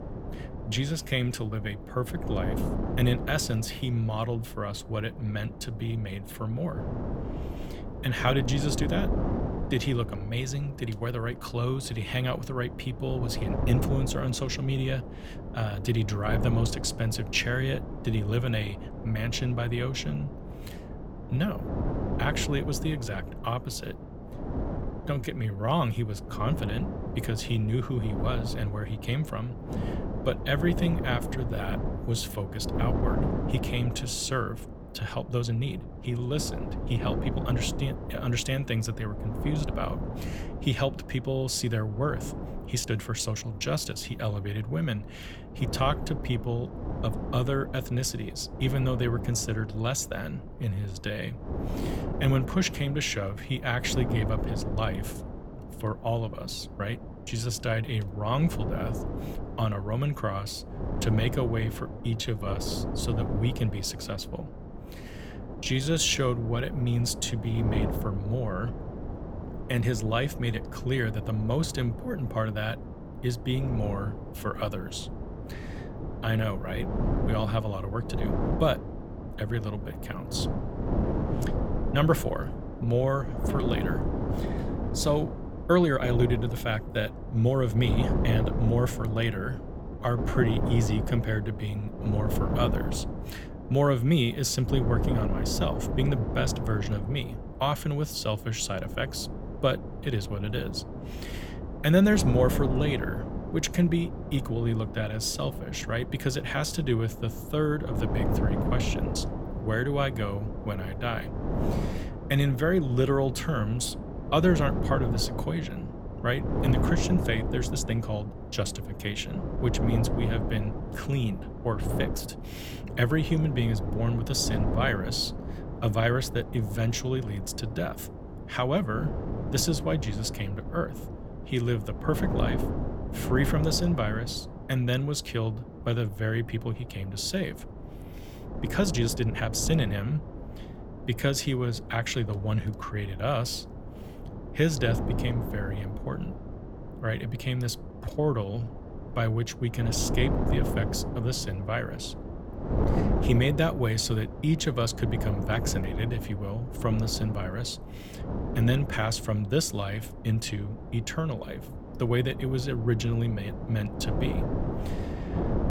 Jesus came to live a perfect life. And in essence, he modeled for us what it meant to be made for more. And how did Jesus do that? Did he look amazing? Did he wear the right clothes? Did he hang out with the right people? Was he an influencer on social media? Uh, did he drive the most expensive chariot? Did he live in a mansion by the ocean? No, actually, it was the exact opposite. Don't get me wrong, he was confident because he knew who he was and where he came from. But everything after that, was focused outward. He came to serve, to help those in need. He listened, he helped people understand understand things that they were confused about. He helped people see their worth. He stood for social justice, he elevated women. He talked to people of other ethnicities even though they were considered less than in his day. And when push came to shove, he actually gave up his life for all of us, right? Jesus died a wrongful death on a Roman cross. To make a way for each of us so that we can be successful. Jesus showed what it means to be made for more, and his life made it clear that the most important part of that is being more for others. I know, right? We all have a lot of work to do, but every little bit counts. Number four, more for later. So earlier, I alluded to the fact that more of me and more for later. Are pretty easy compared to being more for others. More of me is simply working on myself, being the best version of me, often with selfish side effects, but it is what it is. And then there's more for later, which can be equally looked at as selfish, right? Because it has to do with the third of the big three questions where do I go when I die? And in very literal terms, others aren't part of this equation. Right? In the Christian faith, there's this thing called justification, which means we have been cleaned or fixed. Every human being is born with a sin virus, a virus that eventually leads to death. However, this is why Jesus came to earth. He lived the perfect life, free from the sin virus, and then was killed by the very people he came to save. Because Jesus didn't have sin in him, because he was actually the one who created us. His death became very important, right? It became this portal by which we can escape the effects of the sin virus. He made that way so that each of us could become vaccinated, if you will, from the sin virus, and then pass from this life into eternal life, the way that it was originally meant to be.